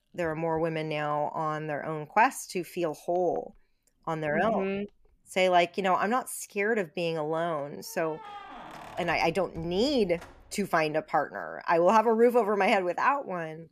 there are more women now on their own quest to feel whole on their mm-hmm. own say like you know i'm not scared of being alone so and I, I don't need to find a partner i will have a roof over my head without one